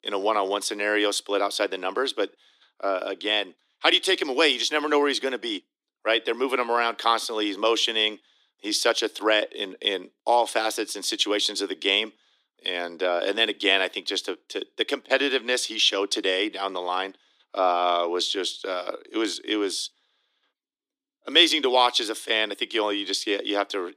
in a one on one scenario split outside the numbers but uh, again how do you take him away you just never know where he's going to be right they're moving him around constantly he's motioning he's such a threat in in all facets and situations of the game and uh and then again i think just to, to the competitiveness he showed today down the line uh was just uh it was it was Amazing to watch as a fan. I think you only you just you have to